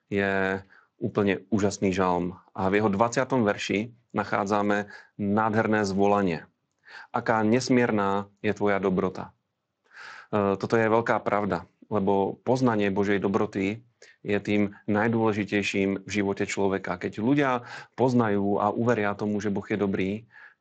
je úplne úžasný žalm a v jeho 20. verši nachádzame nádherné zvolanie aká nesmierná je tvoja dobrota. Toto je veľká pravda, lebo poznanie Božej dobroty je tým najdôležitejším v živote človeka. Keď ľudia poznajú a uveria tomu, že Boh je dobrý,